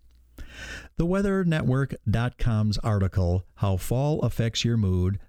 The WeatherNetwork.com's article, How Fall Affects Your Mood